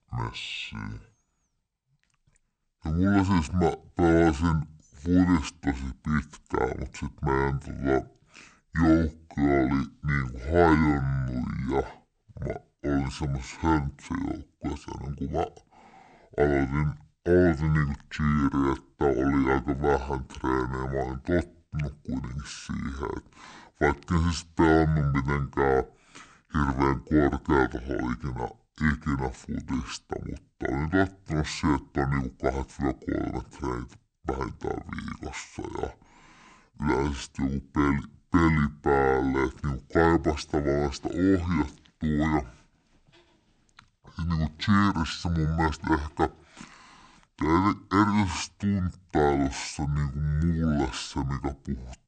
messiin. Ja mulla siis mä pelasin futista tosi pitkään, mutta sitten meidän tota, joukkue oli niinku, hajonnut ja mä olin semmoisessa höntsäjoukkueeseen. Kun mä aloitin, aloitin niinku, cheeri, että oli aika vähän treeniä, ja mä olin tottunut kuitenkin siihen, että vaikka en siis pelannut mitenkään hirveän korkealta tasolla ikinä, ikinä futista, mutta olin tottunut siihen, että on 2-3 niinku, treeniä vähintään viikossa ja yleensä joku peli, peli päälle, että niinku, kaipaista vaan sitä ohjattua ja sit, niinku, cheerissä mun mielestä ehkä ja erityisesti tunttailussa niin mulle se, mikä